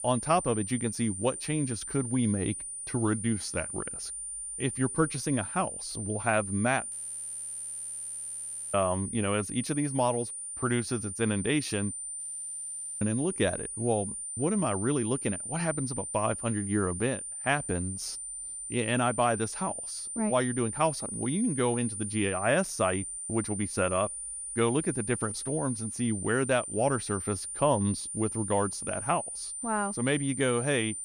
on top of it you can see what changes could we make to reduce that risk if you're purchasing a house we'll have maps um, you know as each of these models produces its inundation in and look at it well what am I really looking at? What happens if a 500 year event happens and I buy this house right. while you're doing house hunting Well you can go into the GIS site which will be set up Go look at the different storms and see where that water surface comes with regards to that house. Wow. So maybe you go, hey,